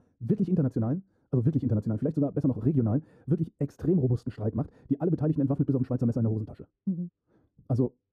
wirklich internationalen, also wirklich internationalen, vielleicht sogar besser noch regionalen, wirklich extrem robusten Streitmacht, die alle Beteiligten entwaffnet, bis auf ein Schweizer Messer in der Hosentasche. Mhm. Also,